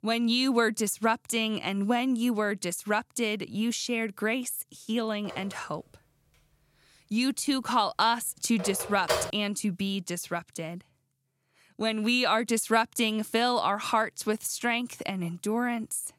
When you were disrupting, and when you were disrupted, you shared grace, healing, and hope. You too call us to disrupt and to be disrupted. When we are disrupting, fill our hearts with strength and endurance.